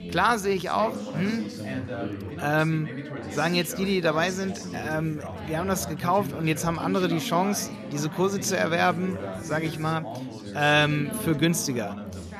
Klar sehe ich auch, hm, ähm, sagen jetzt die, die dabei sind, ähm, wir haben das gekauft und jetzt haben andere die Chance, diese Kurse zu erwerben, sage ich mal. Für günstiger,